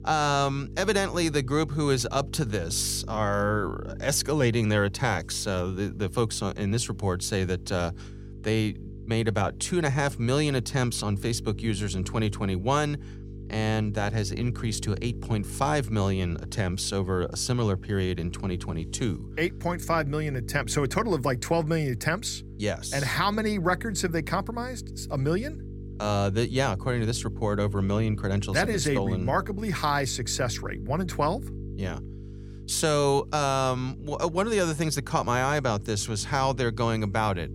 evidently, the group who is up to this are escalating their attacks. Uh, the, the folks on, in this report say that uh, they made about two and a half million attempts on Facebook users in 2021 and that has increased to 8.5 million attempts over a similar period in 2022. 8.5 million attempts. So a total of like 12 million attempts? Yes. And how many records have they compromised? A million? Uh the yeah, according to this report over a million credentials that have been stolen. That is a remarkably high success rate, 1 in 12. Yeah. So, um one of the other things that caught my eye about this was how they're going about